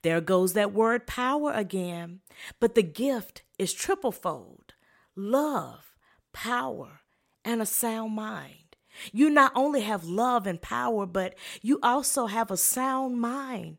there goes that word "power" again, but the gift is triplefold: love, power, and a sound mind. You not only have love and power but you also have a sound mind